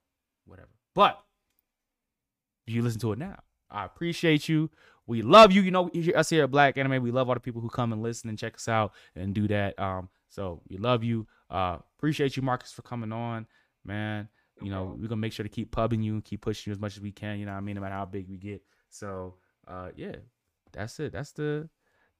whatever. But you listen to it now. I appreciate you. We love you. You know us here at Black Anime. We love all the people who come and listen and check us out and do that. Um, so we love you. Uh, appreciate you, Marcus, for coming on, man you know we're gonna make sure to keep pubbing you and keep pushing you as much as we can you know what i mean no matter how big we get so uh, yeah that's it that's the